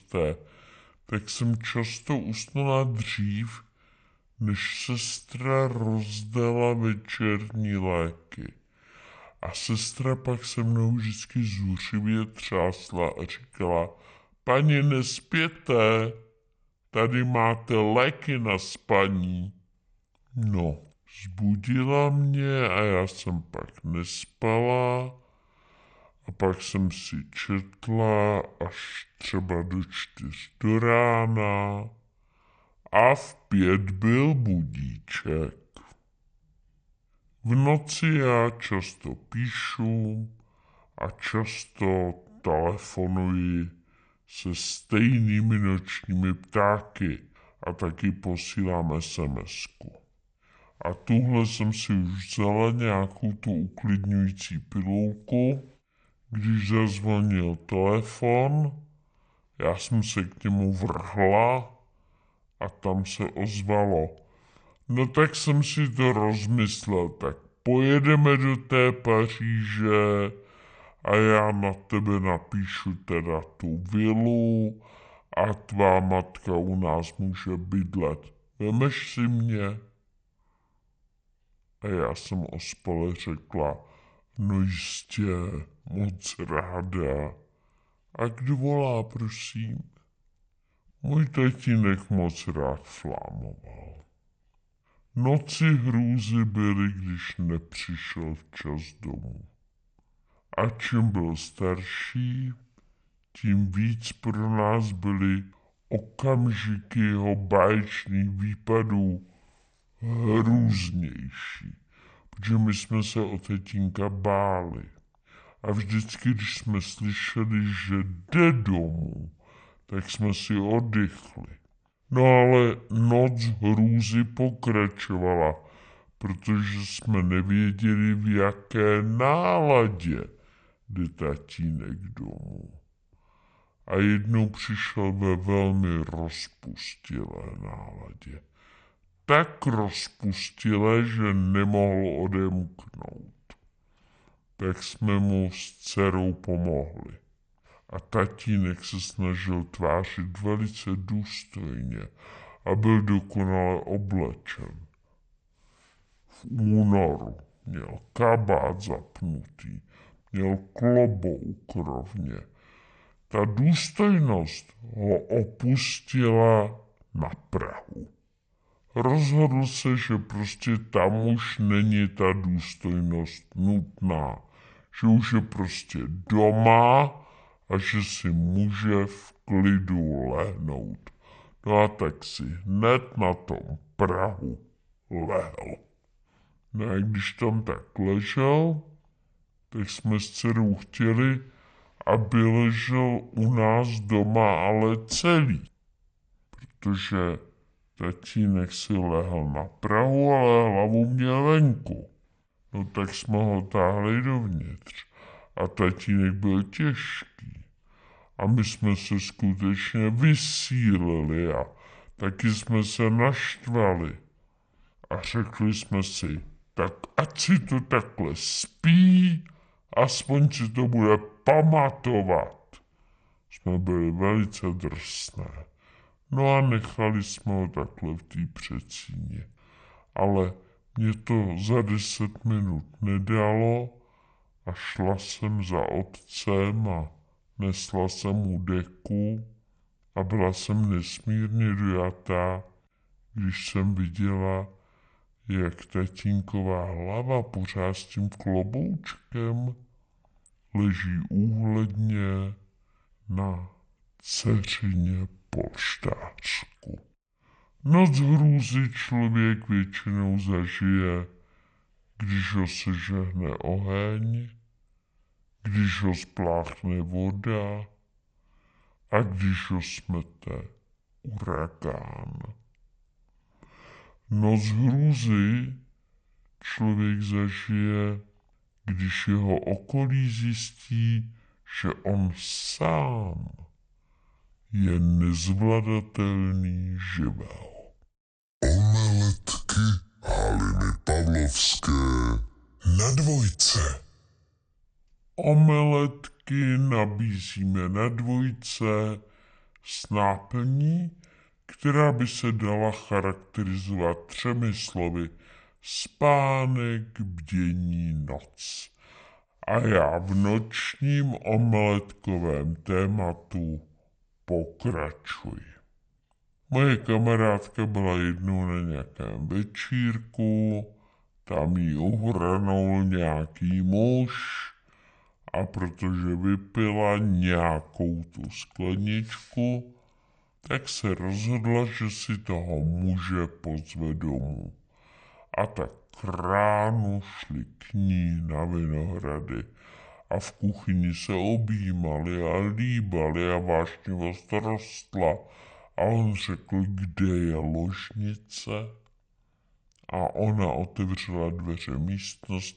tak jsem často usnula dřív, než sestra rozdala večerní léky. A sestra pak se mnou vždycky zůřivě třásla a říkala, paní nespěte, tady máte léky na spaní. No, zbudila mě a já jsem pak nespala a pak jsem si četla až třeba do čtyř do rána a v pět byl budíček. V noci já často píšu, a často telefonuji se stejnými nočními ptáky a taky posíláme SMS. A tuhle jsem si už vzala nějakou tu uklidňující pilulku. Když zazvonil telefon, já jsem se k němu vrhla a tam se ozvalo: No tak jsem si to rozmyslel, tak pojedeme do té Paříže a já na tebe napíšu teda tu vilu a tvá matka u nás může bydlet. Vemeš si mě? A já jsem ospale řekla: No jistě, moc ráda. A kdo volá, prosím? Můj tatínek moc rád flámoval. Noci hrůzy byly, když nepřišel včas domů. A čím byl starší, tím víc pro nás byly okamžiky jeho báječných výpadů hrůznější. Protože my jsme se o tatínka báli. A vždycky, když jsme slyšeli, že jde domů, tak jsme si oddechli. No ale noc hrůzy pokračovala, protože jsme nevěděli, v jaké náladě jde tatínek domů. A jednou přišel ve velmi rozpustilé náladě tak rozpustilé, že nemohl odemknout. Tak jsme mu s dcerou pomohli. A tatínek se snažil tvářit velice důstojně a byl dokonale oblečen. V únoru měl kabát zapnutý, měl klobou krovně. Ta důstojnost ho opustila na Prahu. Rozhodl se, že prostě tam už není ta důstojnost nutná, že už je prostě doma a že si může v klidu lehnout. No a tak si hned na tom Prahu lehl. No a když tam tak ležel, tak jsme s dcerou chtěli, aby ležel u nás doma, ale celý. Protože tatínek si lehl na Prahu, ale hlavu měl venku. No tak jsme ho táhli dovnitř. A tatínek byl těžký. A my jsme se skutečně vysílili a taky jsme se naštvali. A řekli jsme si, tak ať si to takhle spí, aspoň si to bude pamatovat. Jsme byli velice drsné. No a nechali jsme ho takhle v té přecíně. Ale mě to za deset minut nedalo, a šla jsem za otcem a nesla jsem mu deku a byla jsem nesmírně dojatá, když jsem viděla, jak tatínková hlava pořád s tím kloboučkem leží úhledně na ceřině polštářku. Noc hrůzy člověk většinou zažije, když ho sežehne oheň, když ho spláchne voda a když ho smete uragán. Noc hrůzy člověk zažije, když jeho okolí zjistí, že on sám je nezvladatelný živel. Omeletky Haliny Pavlovské na dvojce. Omeletky nabízíme na dvojce s náplní, která by se dala charakterizovat třemi slovy spánek, bdění, noc. A já v nočním omeletkovém tématu pokračuji. Moje kamarádka byla jednou na nějakém večírku, tam ji uhranul nějaký muž a protože vypila nějakou tu skleničku, tak se rozhodla, že si toho muže pozve domů. A tak kránu šli k ní na vinohrady a v kuchyni se objímali a líbali a vášně rostla a on řekl, kde je ložnice. A ona otevřela dveře